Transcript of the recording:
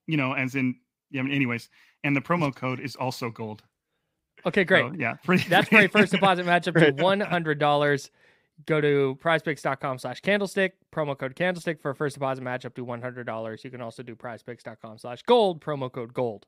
you know as in yeah. I mean, anyways and the promo code is also gold okay great so, yeah that's my first deposit match up to $100 go to prizepicks.com slash candlestick promo code candlestick for a first deposit match up to $100 you can also do prizepicks.com slash gold promo code gold